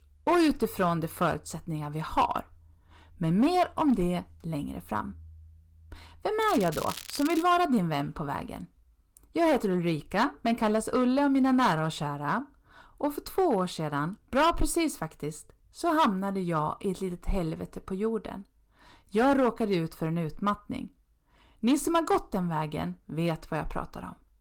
och utifrån de förutsättningar vi har. Men mer om det längre fram. Vem är jag då som vill vara din vän på vägen? Jag heter Ulrika men kallas Ulle och mina nära och kära. Och för två år sedan, bra precis faktiskt, så hamnade jag i ett litet helvete på jorden. Jag råkade ut för en utmattning. Ni som har gått den vägen vet vad jag pratar om.